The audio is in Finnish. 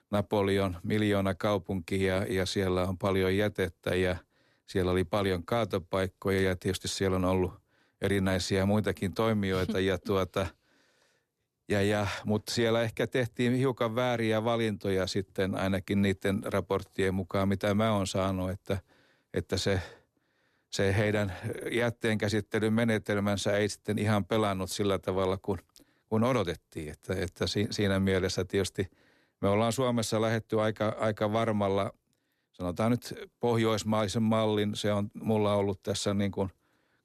Napoleon, miljoona kaupunki ja, ja siellä on paljon jätettä ja siellä oli paljon kaatopaikkoja ja tietysti siellä on ollut erinäisiä muitakin toimijoita ja tuota, ja, ja, mutta siellä ehkä tehtiin hiukan vääriä valintoja sitten ainakin niiden raporttien mukaan, mitä mä oon saanut, että, että se, se heidän jätteenkäsittelyn menetelmänsä ei sitten ihan pelannut sillä tavalla, kun, kun odotettiin, että, että siinä mielessä tietysti me ollaan Suomessa lähetty aika, aika varmalla, sanotaan nyt pohjoismaisen mallin, se on mulla ollut tässä, niin kuin,